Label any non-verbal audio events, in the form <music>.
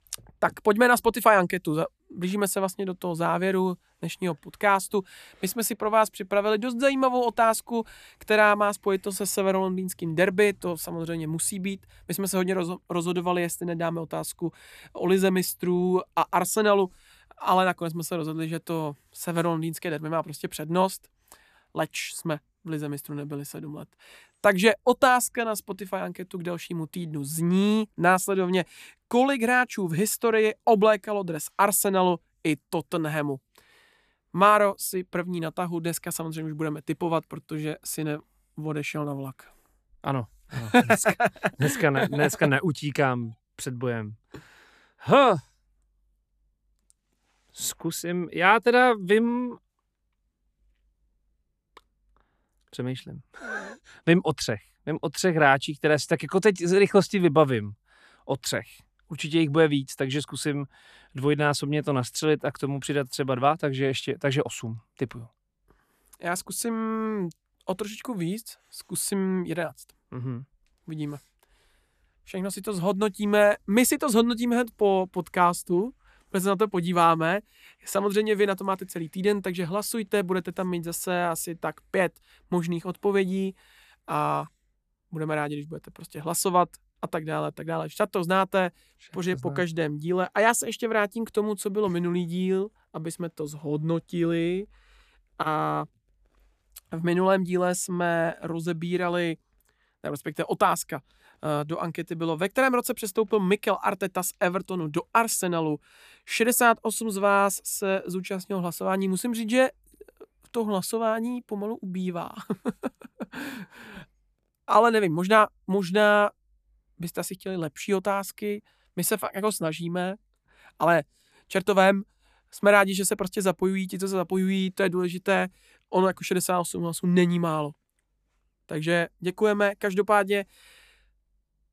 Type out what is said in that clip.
Tak pojďme na Spotify anketu. Blížíme se vlastně do toho závěru dnešního podcastu. My jsme si pro vás připravili dost zajímavou otázku, která má spojit to se severolondýnským derby. To samozřejmě musí být. My jsme se hodně rozhodovali, jestli nedáme otázku o lize a Arsenalu, ale nakonec jsme se rozhodli, že to severolondýnské derby má prostě přednost. Leč jsme v Lizemistru nebyli sedm let. Takže otázka na Spotify anketu k dalšímu týdnu zní následovně kolik hráčů v historii oblékalo dres Arsenalu i Tottenhamu. Máro, si první natahu, dneska samozřejmě už budeme typovat, protože si neodešel na vlak. Ano, ano dneska, dneska, ne, dneska neutíkám před bojem. Huh. Zkusím. Já teda vím, Přemýšlím. Vím o třech. Vím o třech hráčích, které se tak jako teď z rychlosti vybavím. O třech. Určitě jich bude víc, takže zkusím dvojnásobně to nastřelit a k tomu přidat třeba dva, takže ještě, takže osm, typu Já zkusím o trošičku víc, zkusím jedenáct. Mhm. Vidíme. Všechno si to zhodnotíme, my si to zhodnotíme hned po podcastu. My se na to podíváme. Samozřejmě vy na to máte celý týden, takže hlasujte, budete tam mít zase asi tak pět možných odpovědí a budeme rádi, když budete prostě hlasovat a tak dále, tak dále. Však to znáte, požije po každém díle. A já se ještě vrátím k tomu, co bylo minulý díl, aby jsme to zhodnotili. A v minulém díle jsme rozebírali Respektive otázka uh, do ankety bylo, ve kterém roce přestoupil Mikel Arteta z Evertonu do Arsenalu. 68 z vás se zúčastnilo hlasování. Musím říct, že to hlasování pomalu ubývá. <laughs> ale nevím, možná, možná byste asi chtěli lepší otázky. My se fakt jako snažíme, ale čertovém jsme rádi, že se prostě zapojují ti, co se zapojují. To je důležité. Ono jako 68 hlasů není málo. Takže děkujeme. Každopádně